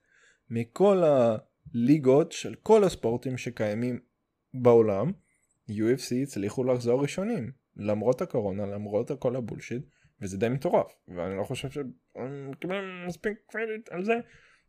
מכל הליגות של כל הספורטים שקיימים בעולם UFC הצליחו לחזור ראשונים למרות הקורונה למרות הכל הבולשיט וזה די מטורף ואני לא חושב שקיבלנו מספיק קרדיט על זה